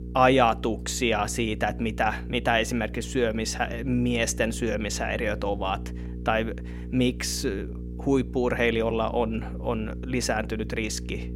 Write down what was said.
ajatuksia siitä, että mitä, mitä esimerkiksi syömishä, miesten syömishäiriöt ovat, tai miksi huippurheilijoilla on, on lisääntynyt riski